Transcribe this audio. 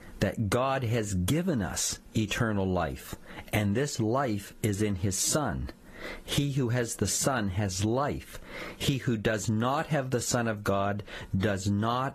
that god has given us eternal life and this life is in his son he who has the son has life he who does not have the son of god does not